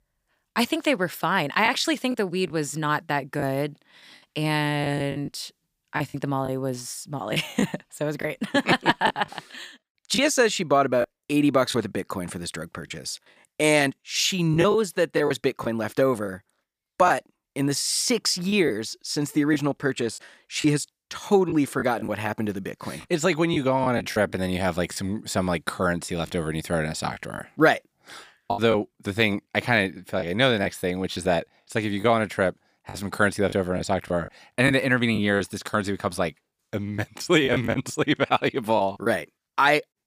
I think they were fine. I actually think the weed was not that good. And I think the Molly was Molly. so it was great. Gia says she bought about 80 bucks worth of Bitcoin for this drug purchase and she knows that there was bitcoin left over but in the 6 years since the original purchase she has totally forgotten what happened to the bitcoin it's like when you go on a trip and then you have like some some like currency left over and you throw it in a sock drawer right although the thing i kind of feel like i know the next thing which is that it's like if you go on a trip have some currency left over in a sock drawer and in the intervening years this currency becomes like immensely immensely valuable right i w-